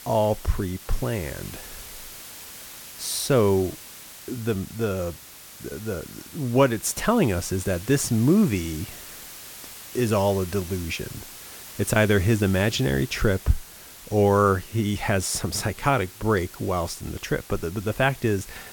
all pre-planned. So, the the, the, the what it's telling us is that this movie is all a delusion. It's either his imaginary trip or he has some psychotic break whilst in the trip, but the the, the fact is